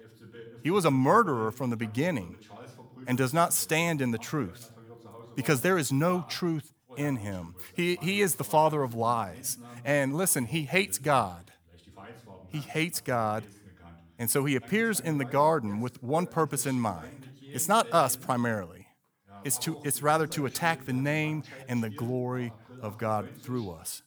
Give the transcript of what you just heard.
He was a murderer from the beginning and does not stand in the truth because there is no truth in him. He, he is the father of lies. And listen, he hates God. He hates God. And so he appears in the garden with one purpose in mind it's not us primarily. It's, to, it's rather to attack the name and the glory of God through us,